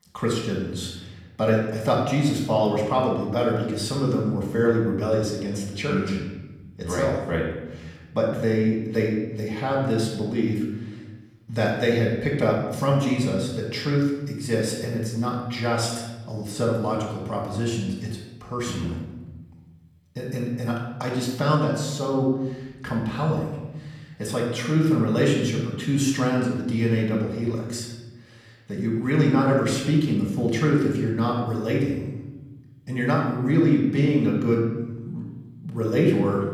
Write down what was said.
christians but I, I thought Jesus followers probably better because some of them were fairly rebellious against the church mm, itself. Right. But they they they had this belief that they had picked up from Jesus that truth exists and it's not just a set of logical propositions, it's personal. Mm. And, and and I just found that so compelling. It's like truth and relationship are two strands of the DNA double helix that you're really not ever speaking the full truth if you're not relating and you're not really being a good r- relator